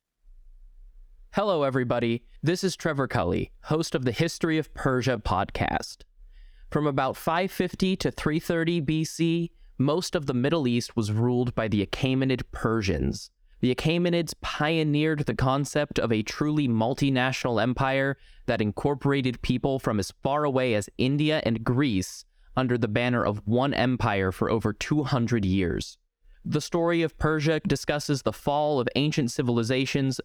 Hello, everybody. This is Trevor Cully, host of the History of Persia podcast. From about 550 to 330 BC, most of the Middle East was ruled by the Achaemenid Persians. The Achaemenids pioneered the concept of a truly multinational empire that incorporated people from as far away as India and Greece under the banner of one empire for over 200 years. The story of Persia discusses the fall of ancient civilizations,